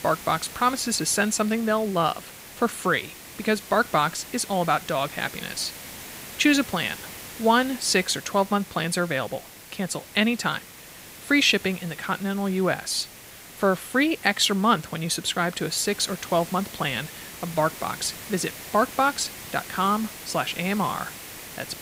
Barkbox promises to send something they'll love for free, because Barkbox is all about dog happiness. Choose a plan. One, six, or 12 month plans are available cancel anytime. Free shipping in the continental U.S. For a free extra month when you subscribe to a 6- or 12-month plan of BarkBox, visit BarkBox.com slash AMR. That's